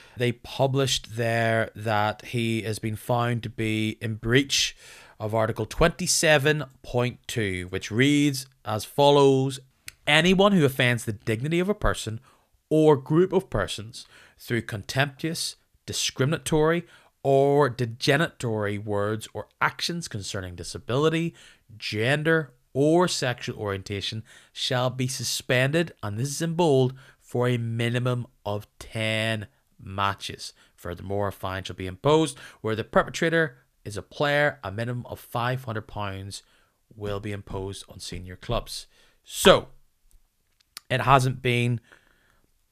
they published there that he has been found to be in breach of article 27.2, which reads as follows. anyone who offends the dignity of a person or group of persons through contemptuous, discriminatory or degenatory words or actions concerning disability, gender or sexual orientation shall be suspended. and this is in bold, for a minimum of 10. Matches. Furthermore, a fine shall be imposed where the perpetrator is a player. A minimum of £500 will be imposed on senior clubs. So, it hasn't been